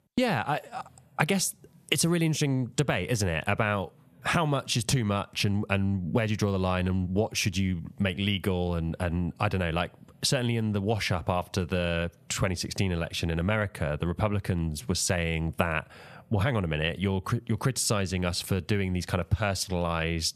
Yeah, I, I guess it's a really interesting debate, isn't it, about how much is too much and and where do you draw the line and what should you make legal and, and I don't know, like certainly in the wash-up after the 2016 election in America, the Republicans were saying that, well, hang on a minute, you're you're criticizing us for doing these kind of